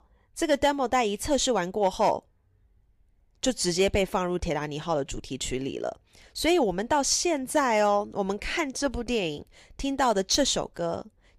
，这个 demo 带一测试完过后，就直接被放入铁达尼号的主题曲里了。所以我们到现在哦，我们看这部电影听到的这首歌